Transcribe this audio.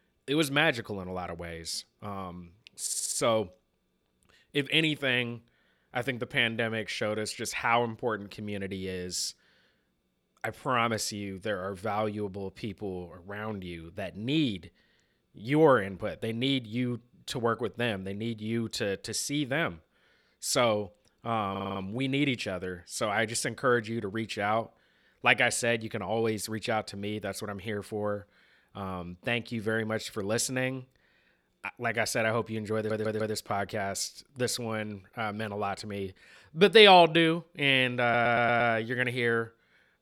it was magical in a lot of ways um, so if anything, I think the pandemic showed us just how important community is. I promise you, there are valuable people around you that need your input. They need you to work with them, they need you to, to see them. So, um, we need each other. So, I just encourage you to reach out. Like I said, you can always reach out to me. That's what I'm here for. Um, thank you very much for listening. Like I said, I hope you enjoy this podcast. This one uh, meant a lot to me, but they all do, and uh, you're gonna hear